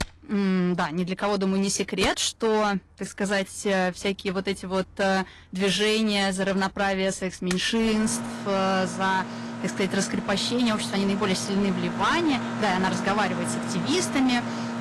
Да, ни для кого, думаю, не секрет, что, так сказать, всякие вот эти вот движения за равноправие секс-меньшинств, за, так сказать, раскрепощение общества, они наиболее сильны в Ливане. Да, и она разговаривает с активистами.